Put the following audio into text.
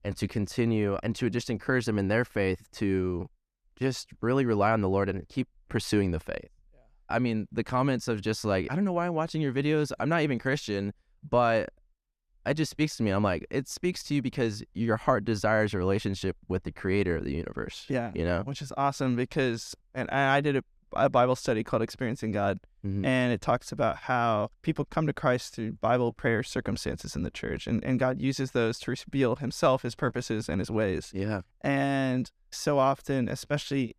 and to continue and to just encourage them in their faith to just really rely on the lord and keep pursuing the faith yeah. i mean the comments of just like i don't know why i'm watching your videos i'm not even christian but it just speaks to me i'm like it speaks to you because your heart desires a relationship with the creator of the universe yeah you know which is awesome because and i, I did it a- a Bible study called "Experiencing God," mm-hmm. and it talks about how people come to Christ through Bible, prayer, circumstances in the church, and and God uses those to reveal Himself, His purposes, and His ways. Yeah. And so often, especially